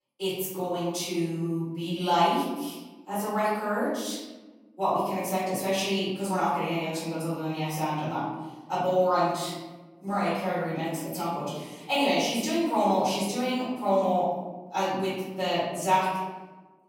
it's going to be like as a record, what we can expect, especially because we're not getting any other singles other than Yes and and that abhorrent Mariah Carey remix. It's not good. Anyway, she's doing promo. She's doing promo uh, with the Zach.